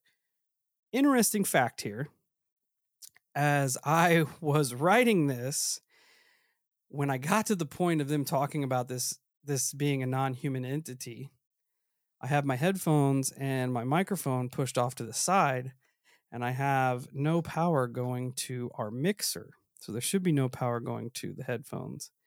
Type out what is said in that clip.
interesting fact here as i was writing this when i got to the point of them talking about this this being a non-human entity i have my headphones and my microphone pushed off to the side and i have no power going to our mixer so there should be no power going to the headphones